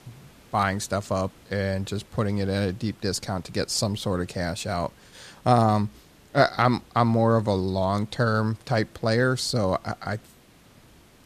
buying stuff up and just putting it at a deep discount to get some sort of cash out, um, I, I'm I'm more of a long term type player, so I. I